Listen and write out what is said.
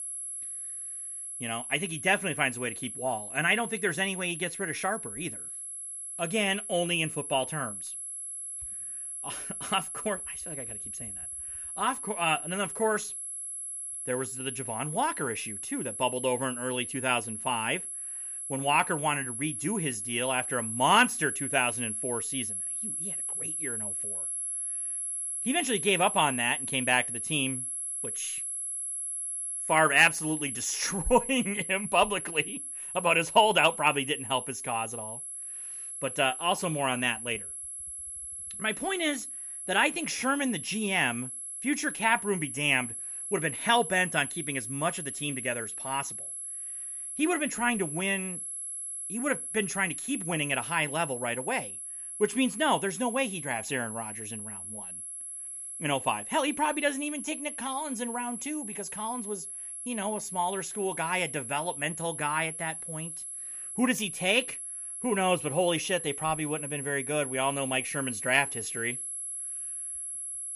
You know, I think he definitely finds a way to keep Wall. And I don't think there's any way he gets rid of Sharper either. Again, only in football terms. Of course, I feel like I gotta keep saying that. Of course, uh, and then of course, there was the Javon Walker issue too that bubbled over in early 2005. When Walker wanted to redo his deal after a monster 2004 season. He, he had a great year in 2004. He eventually gave up on that and came back to the team, which far absolutely destroying him publicly about his holdout probably didn't help his cause at all. But uh, also more on that later. My point is that I think Sherman, the GM, future cap room be damned, would have been hell-bent on keeping as much of the team together as possible. He would have been trying to win. He would have been trying to keep winning at a high level right away, which means, no, there's no way he drafts Aaron Rodgers in round one. In 05. Hell, he probably doesn't even take Nick Collins in round two because Collins was, you know, a smaller school guy, a developmental guy at that point. Who does he take? Who knows? But holy shit, they probably wouldn't have been very good. We all know Mike Sherman's draft history.